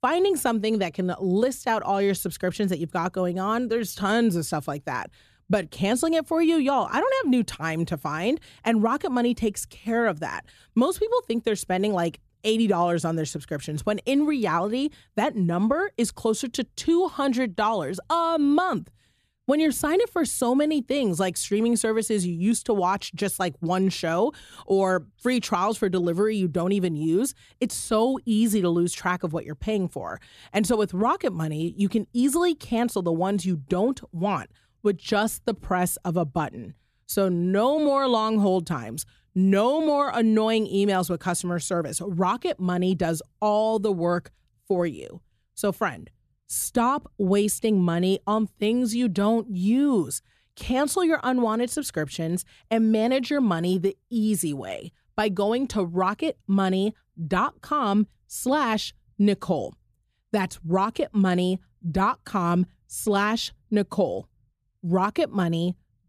Finding something that can list out all your subscriptions that you've got going on, there's tons of stuff like that. But canceling it for you, y'all, I don't have new time to find, and Rocket Money takes care of that. Most people think they're spending like $80 on their subscriptions, when in reality, that number is closer to $200 a month. When you're signed up for so many things like streaming services you used to watch just like one show or free trials for delivery you don't even use, it's so easy to lose track of what you're paying for. And so with Rocket Money, you can easily cancel the ones you don't want with just the press of a button. So no more long hold times, no more annoying emails with customer service. Rocket Money does all the work for you. So, friend, Stop wasting money on things you don't use. Cancel your unwanted subscriptions and manage your money the easy way by going to rocketmoney.com/nicole. That's rocketmoney.com/nicole.